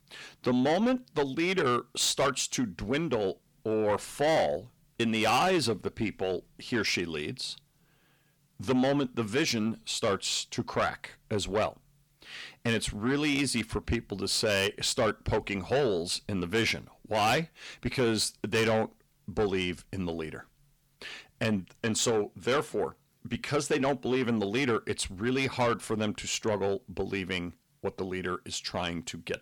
The moment the leader starts to dwindle or fall in the eyes of the people he or she leads, the moment the vision starts to crack as well. And it's really easy for people to say, start poking holes in the vision. Why? Because they don't believe in the leader. And, and so, therefore, because they don't believe in the leader, it's really hard for them to struggle believing what the leader is trying to